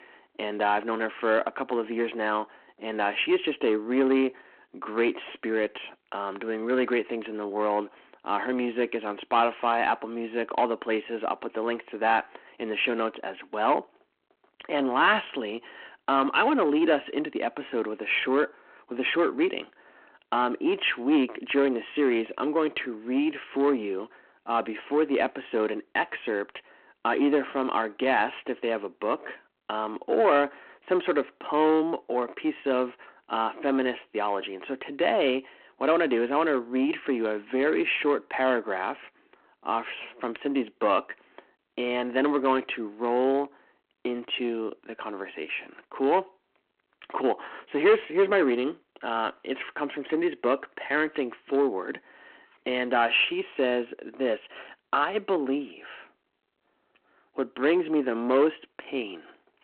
and uh, I've known her for a couple of years now and uh, she is just a really great spirit um, doing really great things in the world uh, her music is on spotify apple music all the places i'll put the links to that in the show notes as well and lastly um, i want to lead us into the episode with a short with a short reading um, each week during the series i'm going to read for you uh, before the episode an excerpt uh, either from our guest if they have a book um, or some sort of poem or piece of uh, feminist theology, and so today, what I want to do is I want to read for you a very short paragraph uh, from Cindy's book, and then we're going to roll into the conversation. Cool, cool. So here's here's my reading. Uh, it's, it comes from Cindy's book, Parenting Forward, and uh, she says this: I believe what brings me the most pain.